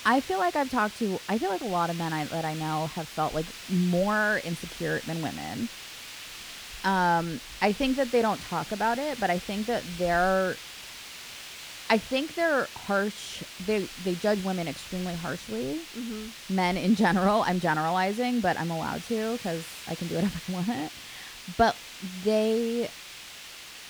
i feel like i've talked to i feel like a lot of men I, that i know have felt like more insecure than women um i think that they don't talk about it but i think that they're i think they're harsh they they judge women extremely harshly mm-hmm. men in general i'm generalizing but i'm allowed to because i can do whatever i want but they